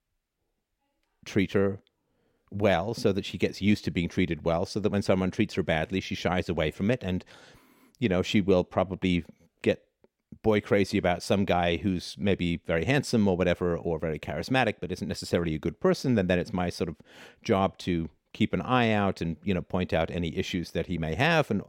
treat her well so that she gets used to being treated well, so that when someone treats her badly, she shies away from it. and, you know, she will probably. Boy, crazy about some guy who's maybe very handsome or whatever, or very charismatic, but isn't necessarily a good person, then, then it's my sort of job to keep an eye out and, you know, point out any issues that he may have and,